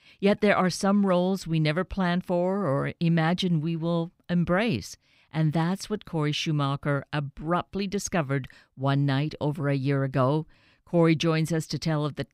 Yet there are some roles we never plan for or imagine we will embrace, and that's what Corey Schumacher abruptly discovered one night over a year ago. Corey joins us to tell of the